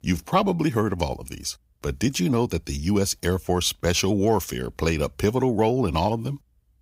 You've probably heard of all of these, but did you know that the US Air Force Special Warfare played a pivotal role in all of them?